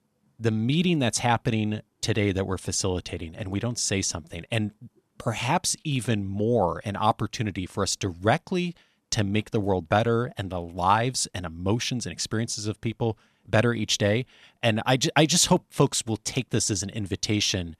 the meeting that's happening today that we're facilitating and we don't say something and perhaps even more an opportunity for us directly to make the world better and the lives and emotions and experiences of people better each day and i, ju- I just hope folks will take this as an invitation